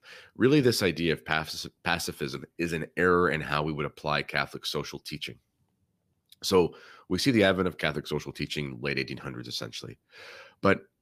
really this idea of pacifism is an error in how we would apply catholic social teaching so we see the advent of catholic social teaching late 1800s essentially but